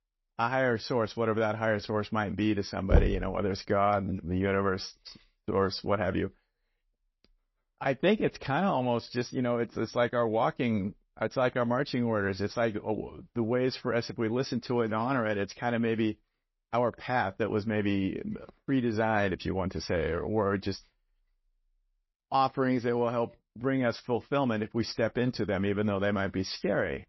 a higher source whatever that higher source might be to somebody you know whether it's god the universe source what have you i think it's kind of almost just you know it's, it's like our walking it's like our marching orders it's like oh, the ways for us if we listen to it and honor it it's kind of maybe our path that was maybe pre-designed if you want to say or, or just offerings that will help Bring us fulfillment if we step into them, even though they might be scary.